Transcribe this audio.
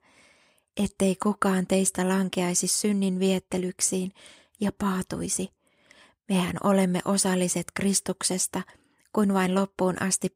ettei kukaan teistä lankeaisi synnin viettelyksiin ja paatuisi. Mehän olemme osalliset Kristuksesta kun vain loppuun asti